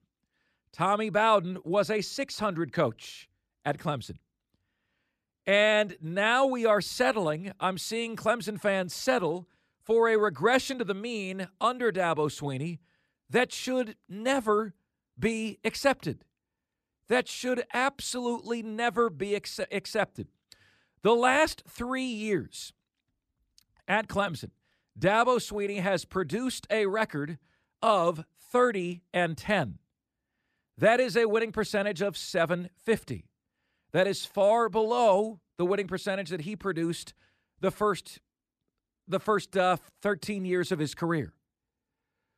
Tommy Bowden was a 600 coach at Clemson. And now we are settling. I'm seeing Clemson fans settle for a regression to the mean under Dabo Sweeney that should never be accepted. That should absolutely never be ex- accepted. The last three years at Clemson, Dabo Sweeney has produced a record of 30 and 10. That is a winning percentage of 750 that is far below the winning percentage that he produced the first the first uh, 13 years of his career